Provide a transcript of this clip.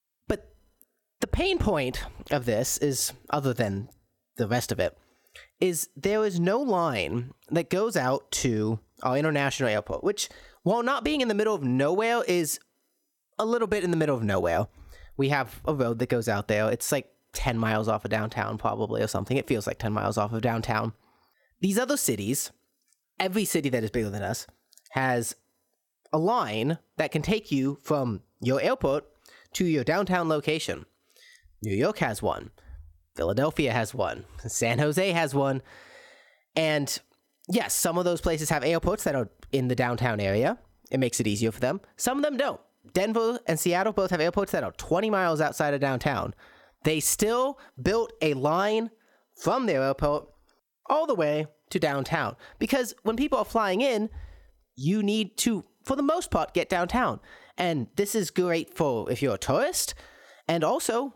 But the pain point of this is, other than the rest of it, is there is no line that goes out to our international airport, which, while not being in the middle of nowhere, is a little bit in the middle of nowhere. We have a road that goes out there. It's like 10 miles off of downtown, probably, or something. It feels like 10 miles off of downtown. These other cities, every city that is bigger than us, has a line that can take you from your airport to your downtown location. New York has one. Philadelphia has one. San Jose has one. And yes, some of those places have airports that are in the downtown area. It makes it easier for them. Some of them don't. Denver and Seattle both have airports that are 20 miles outside of downtown. They still built a line from their airport all the way to downtown because when people are flying in, you need to for the most part, get downtown. And this is great for if you're a tourist and also